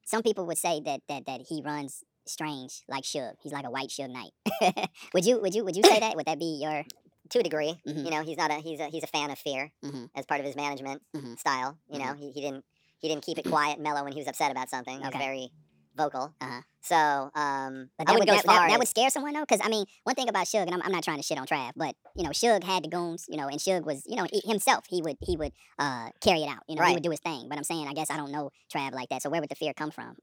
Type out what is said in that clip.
some people would say that that that he runs strange, like Suge. He's like a white Suge Knight. would you would you would you say that? Would that be your, to a degree? Mm-hmm. You know, he's not a he's a he's a fan of fear mm-hmm. as part of his management mm-hmm. style. You mm-hmm. know, he, he didn't he didn't keep it quiet and mellow when he was upset about something. He okay. was very vocal uh-huh so um but that I wouldn't would go that, far that, that as... would scare someone though because I mean one thing about Suge and I'm, I'm not trying to shit on Trav but you know Suge had the goons you know and Suge was you know he, himself he would he would uh carry it out you know right. he would do his thing but I'm saying I guess I don't know Trav like that so where would the fear come from